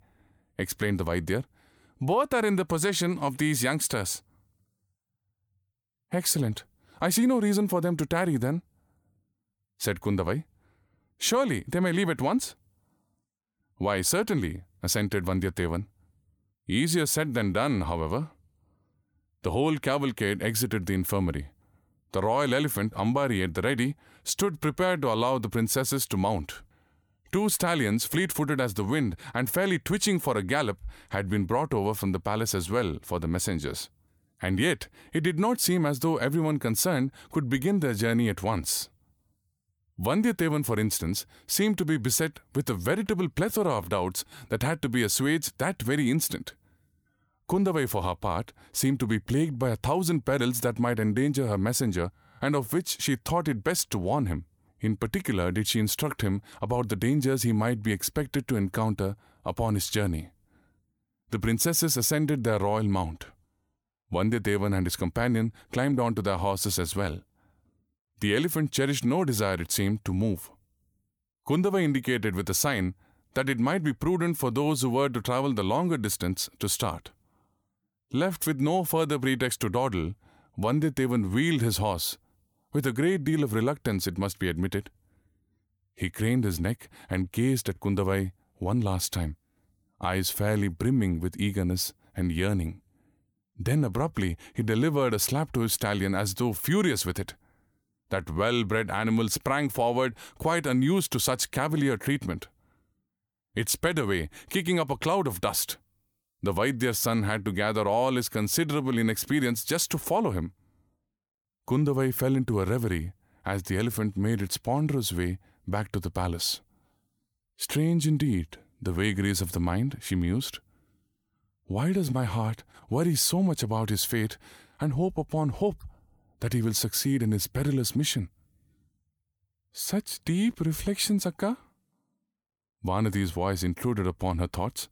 explained the vaidir both are in the possession of these youngsters excellent I see no reason for them to tarry then, said Kundavai. Surely they may leave at once? Why, certainly, assented Vandiyatevan. Easier said than done, however. The whole cavalcade exited the infirmary. The royal elephant, Ambari, at the ready, stood prepared to allow the princesses to mount. Two stallions, fleet footed as the wind and fairly twitching for a gallop, had been brought over from the palace as well for the messengers. And yet, it did not seem as though everyone concerned could begin their journey at once. Vandiyatevan, for instance, seemed to be beset with a veritable plethora of doubts that had to be assuaged that very instant. Kundavai, for her part, seemed to be plagued by a thousand perils that might endanger her messenger and of which she thought it best to warn him. In particular, did she instruct him about the dangers he might be expected to encounter upon his journey? The princesses ascended their royal mount. Devan and his companion climbed onto their horses as well the elephant cherished no desire it seemed to move kundavai indicated with a sign that it might be prudent for those who were to travel the longer distance to start. left with no further pretext to dawdle Devan wheeled his horse with a great deal of reluctance it must be admitted he craned his neck and gazed at kundavai one last time eyes fairly brimming with eagerness and yearning. Then, abruptly, he delivered a slap to his stallion as though furious with it. That well bred animal sprang forward, quite unused to such cavalier treatment. It sped away, kicking up a cloud of dust. The Vaidya's son had to gather all his considerable inexperience just to follow him. Kundavai fell into a reverie as the elephant made its ponderous way back to the palace. Strange indeed, the vagaries of the mind, she mused. Why does my heart worry so much about his fate and hope upon hope that he will succeed in his perilous mission? Such deep reflections, Akka. these voice included upon her thoughts.